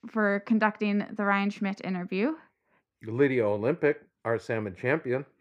for conducting the Ryan Schmidt interview. Lydia Olympic, our salmon champion.